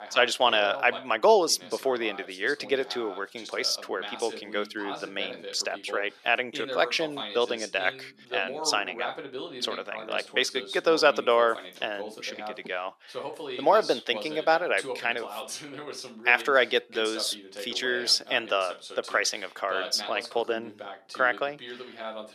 Sure. Um, so I just want to, I, my goal is before the end of the year to get it to a working place to where people can go through the main steps, right? Adding to a collection, building a deck, and signing up sort of thing like basically get those out the door and we should be good to go. The more I've been thinking about it, I kind of after I get those features and the the pricing of cards like pulled in correctly,